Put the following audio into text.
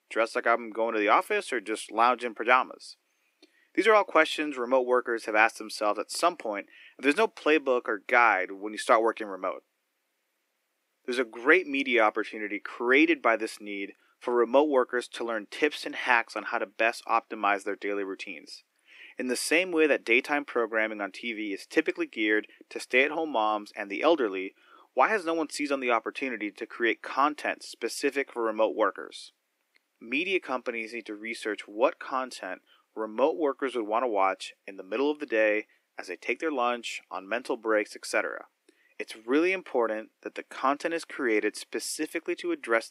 dress like i'm going to the office or just lounge in pajamas? these are all questions remote workers have asked themselves at some point. And there's no playbook or guide when you start working remote. there's a great media opportunity created by this need for remote workers to learn tips and hacks on how to best optimize their daily routines. In the same way that daytime programming on TV is typically geared to stay at home moms and the elderly, why has no one seized on the opportunity to create content specific for remote workers? Media companies need to research what content remote workers would want to watch in the middle of the day, as they take their lunch, on mental breaks, etc. It's really important that the content is created specifically to address